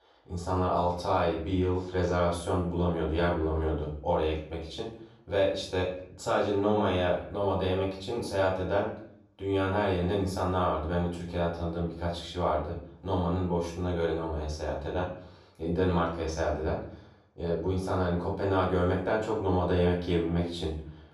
İnsanlar 6 ay, 1 yıl rezervasyon bulamıyordu, yer bulamıyordu oraya gitmek için. Ve işte sadece Noma'ya, Noma'da yemek için seyahat eden dünyanın her yerinden insanlar vardı. Ben de Türkiye'den tanıdığım birkaç kişi vardı. Noma'nın boşluğuna göre Noma'ya seyahat eden, Danimarka'ya seyahat eden bu insanların Kopenhag'ı görmekten çok Noma'da yemek yiyebilmek için